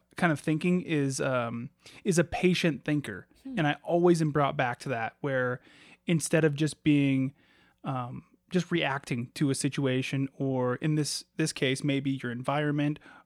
kind of thinking is um, is a patient thinker. And I always am brought back to that where instead of just being um, just reacting to a situation or in this this case, maybe your environment